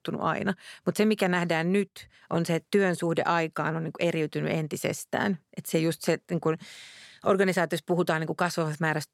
aina. Mutta se, mikä nähdään nyt, on se, että työn suhde aikaan on niinku eriytynyt entisestään. Et se just se, että niinku Organisaatiossa puhutaan kasvavasta määrästä